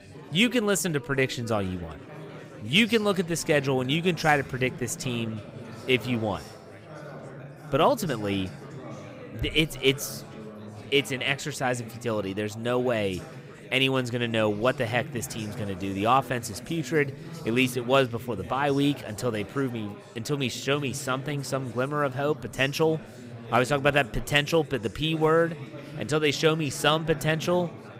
you can listen to predictions all you want, you can look at the schedule and you can try to predict this team if you want. But ultimately, it's it's it's an exercise in futility. There's no way anyone's gonna know what the heck this team's gonna do. The offense is putrid, at least it was before the bye week, until they prove me until me show me something, some glimmer of hope, potential. I always talk about that potential, but the P word, until they show me some potential,